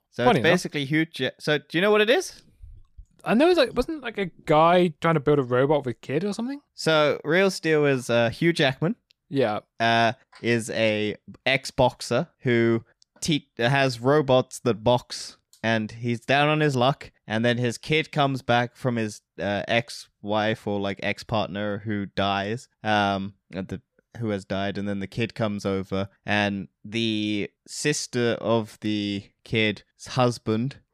So Funny it's basically enough. huge. So do you know what it is? And there was like wasn't like a guy trying to build a robot with a kid or something. So Real Steel is a uh, Hugh Jackman. Yeah, uh, is a ex boxer who te- has robots that box, and he's down on his luck. And then his kid comes back from his uh, ex wife or like ex partner who dies, um, and the, who has died, and then the kid comes over, and the sister of the kid's husband